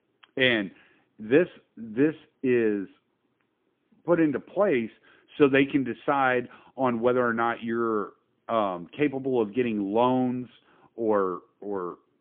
and this this is put into place so they can decide on whether or not you're um capable of getting loans or or